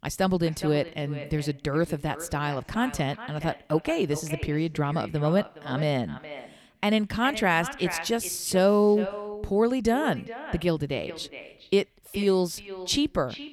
I stumbled into it and there's a dearth of that style of content. And I thought, okay, this is the period drama of the moment. I'm in. And in contrast, it's just so poorly done, The Gilded Age. It feels cheaper,